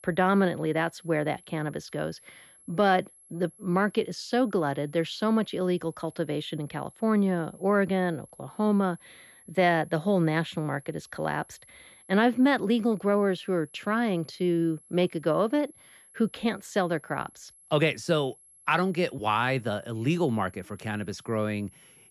Predominantly that's where that cannabis goes. But the market is so glutted there's so much illegal cultivation in california, oregon, oklahoma that the whole national market has collapsed and i've met legal growers who are trying to make a go of it who can't sell their crops. okay, so i don't get why the illegal market for cannabis growing